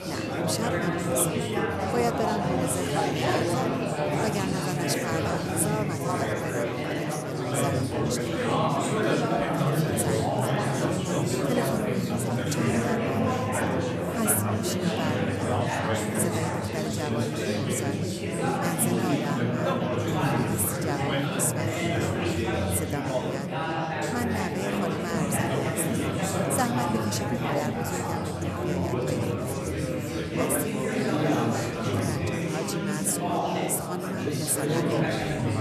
نه امشب نمیرسم باید برم روزه خانه ارزنی وگر نزنش فردا هزار متلک بارم میکند که به روزه هم پشت کردی تلفن زنگ میزند تلفن روی میز کوچکی در راه رو است هستی گوشی را برمیدارد صدای دختر جوانی میپرسد منزل آل احمد هستی جواب مثبت میدهد صدا میگوید من نوه خانم ارزنی هستم زحمت بکشید به مادر بزرگم بگویید بیاید پای تلفن هستی میگوید دختر جان حاجی معصومه نیست خانم هم کسالت دارد